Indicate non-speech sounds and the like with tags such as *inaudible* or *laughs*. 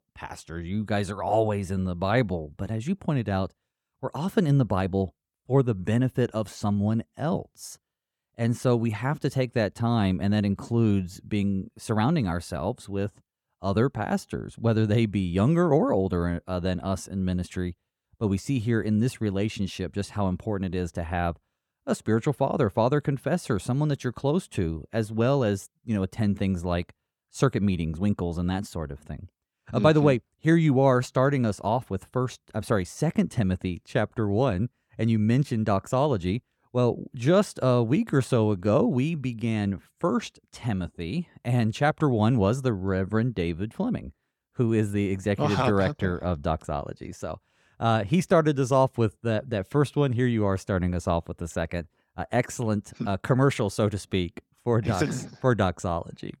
pastors, you guys are always in the Bible. But as you pointed out, we're often in the Bible for the benefit of someone else and so we have to take that time and that includes being surrounding ourselves with other pastors whether they be younger or older uh, than us in ministry but we see here in this relationship just how important it is to have a spiritual father a father confessor someone that you're close to as well as you know attend things like circuit meetings winkles and that sort of thing. Uh, mm-hmm. by the way here you are starting us off with first i'm sorry second timothy chapter one and you mentioned doxology. Well, just a week or so ago, we began 1 Timothy, and chapter one was the Reverend David Fleming, who is the executive director of Doxology. So uh, he started us off with that, that first one. Here you are starting us off with the second. Uh, excellent uh, commercial, so to speak, for, dox, *laughs* for Doxology.